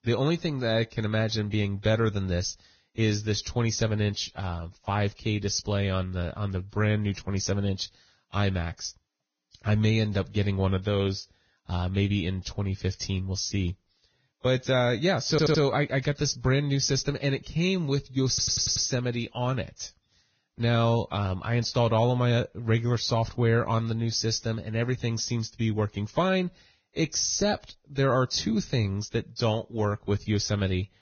the only thing that I can imagine being better than this is this 27 inch uh, 5k display on the on the brand new 27 inch IMAX I may end up getting one of those uh, maybe in 2015 we'll see but uh, yeah so I, I got this brand new system and it came with Yosemite on it. Now um, I installed all of my uh, regular software on the new system, and everything seems to be working fine, except there are two things that don't work with Yosemite.